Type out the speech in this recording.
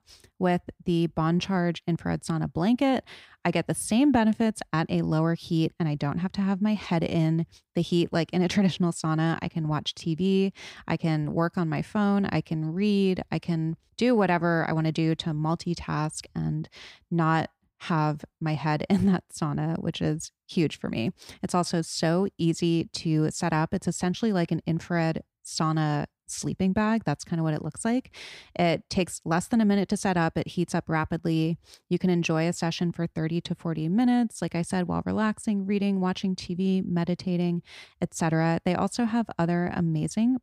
With the Bond Charge infrared sauna blanket, I get the same benefits at a lower heat and I don't have to have my head in the heat like in a traditional sauna. I can watch TV, I can work on my phone, I can read, I can do whatever I want to do to multitask and not have my head in that sauna which is huge for me. It's also so easy to set up. It's essentially like an infrared sauna sleeping bag. That's kind of what it looks like. It takes less than a minute to set up. It heats up rapidly. You can enjoy a session for 30 to 40 minutes, like I said while relaxing, reading, watching TV, meditating, etc. They also have other amazing